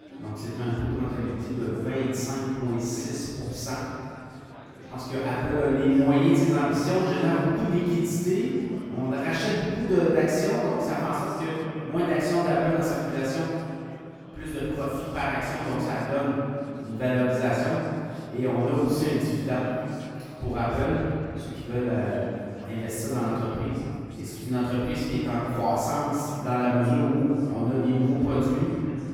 Donc, c'est un taux de rentabilité de 25,6%. Je pense qu'Apple a les moyens de ses ambitions, génère beaucoup de liquidités, on rachète beaucoup d'actions, donc ça fait en sorte que moins d'actions d'Apple en circulation, plus de profits par action, donc ça donne une valorisation. Et on a aussi un dividende pour Apple, ceux qui veulent euh, investir dans l'entreprise et c'est une entreprise qui est en croissance dans la mesure où on a des nouveaux produits.